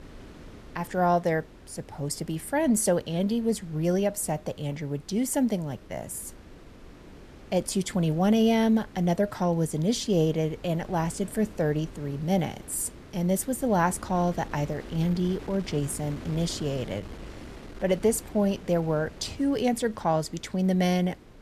After all, they're supposed to be friends, so Andy was really upset that Andrew would do something like this. At 2:21 a.m., another call was initiated and it lasted for 33 minutes, and this was the last call that either Andy or Jason initiated. But at this point, there were two answered calls between the men